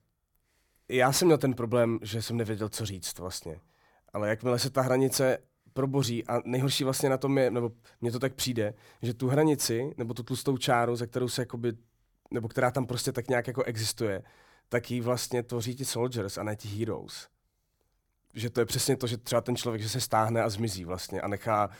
e, já jsem měl ten problém, že jsem nevěděl, co říct vlastně. Ale jakmile se ta hranice proboří a nejhorší vlastně na tom je, nebo mně to tak přijde, že tu hranici nebo tu tlustou čáru, za kterou se jakoby, nebo která tam prostě tak nějak jako existuje, tak ji vlastně tvoří ti soldiers a ne ti heroes. Že to je přesně to, že třeba ten člověk, že se stáhne a zmizí vlastně a nechá,